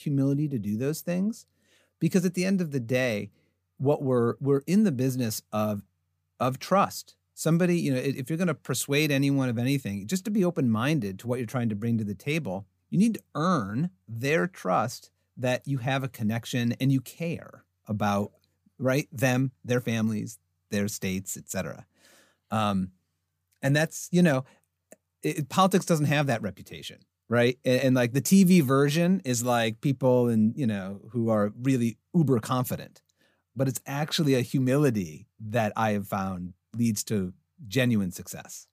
humility to do those things, because at the end of the day, what we're we're in the business of of trust somebody you know if you're going to persuade anyone of anything just to be open-minded to what you're trying to bring to the table you need to earn their trust that you have a connection and you care about right them their families their states et cetera um, and that's you know it, politics doesn't have that reputation right and, and like the tv version is like people and you know who are really uber confident but it's actually a humility that i have found Leads to genuine success,